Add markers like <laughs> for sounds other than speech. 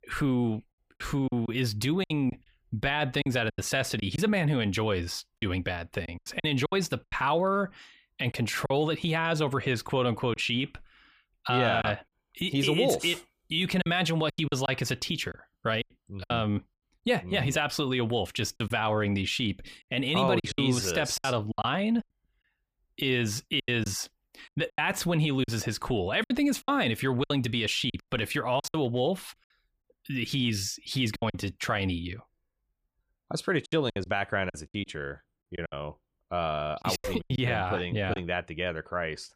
who who is doing bad things out of necessity. He's a man who enjoys doing bad things and enjoys the power and control that he has over his quote-unquote sheep. Yeah. Uh, he's it, a wolf. It, it, you can imagine what he was like as a teacher, right? Mm-hmm. Um yeah, yeah, he's absolutely a wolf, just devouring these sheep. And anybody oh, who steps out of line is is that—that's when he loses his cool. Everything is fine if you're willing to be a sheep, but if you're also a wolf, he's he's going to try and eat you. That's pretty chilling. His background as a teacher, you know, uh, I was even <laughs> yeah, putting yeah. putting that together. Christ,